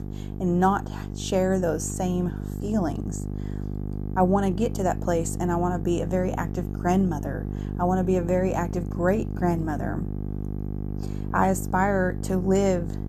and not share those same feelings? I wanna to get to that place and I wanna be a very active grandmother. I wanna be a very active great grandmother. I aspire to live